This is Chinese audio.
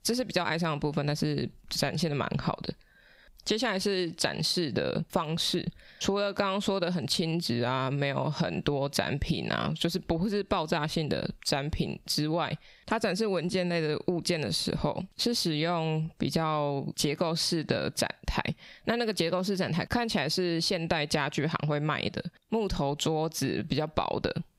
这是比较哀伤的部分，但是展现的蛮好的。接下来是展示的方式，除了刚刚说的很轻质啊，没有很多展品啊，就是不会是爆炸性的展品之外，它展示文件类的物件的时候，是使用比较结构式的展台。那那个结构式展台看起来是现代家具行会卖的木头桌子，比较薄的